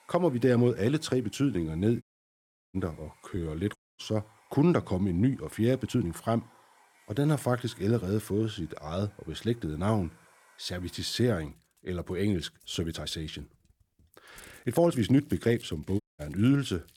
Kommer vi derimod alle tre betydninger ned sprogblender og kører lidt så kunne der komme en ny og fjerde betydning frem, og den har faktisk allerede fået sit eget og beslægtede navn, servitisering, eller på engelsk servitization. Et forholdsvis nyt begreb, som både er en ydelse,